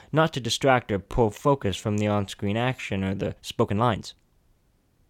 not to distract or pull focus from the on screen action or the spoken lines.